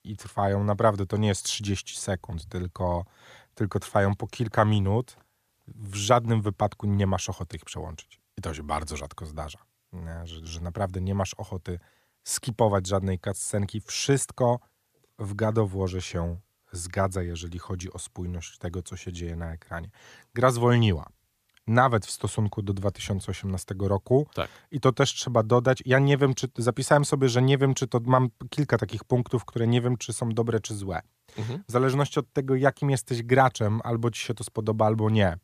i trwają naprawdę, to nie jest 30 sekund, tylko, tylko trwają po kilka minut, w żadnym wypadku nie masz ochoty ich przełączyć. I to się bardzo rzadko zdarza. Że, że naprawdę nie masz ochoty skipować żadnej kascenki. Wszystko w gadowłoże się zgadza, jeżeli chodzi o spójność tego, co się dzieje na ekranie. Gra zwolniła nawet w stosunku do 2018 roku. Tak. I to też trzeba dodać. Ja nie wiem, czy zapisałem sobie, że nie wiem, czy to mam kilka takich punktów, które nie wiem, czy są dobre czy złe. Mhm. W zależności od tego, jakim jesteś graczem, albo ci się to spodoba, albo nie.